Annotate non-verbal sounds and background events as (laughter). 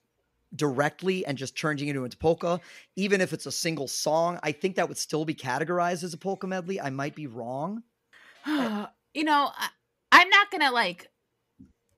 directly and just changing it into, into polka, even if it's a single song, I think that would still be categorized as a polka medley. I might be wrong. (sighs) but- you know, I- I'm not gonna like